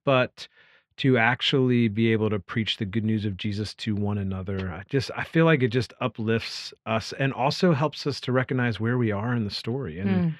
but to actually be able to preach the good news of jesus to one another just i feel like it just uplifts us and also helps us to recognize where we are in the story and, mm.